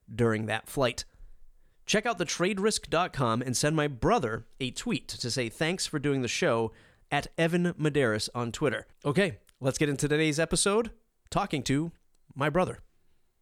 during that flight. Check out thetraderisk.com and send my brother a tweet to say thanks for doing the show at Evan Medeiros on Twitter. Okay, let's get into today's episode talking to my brother.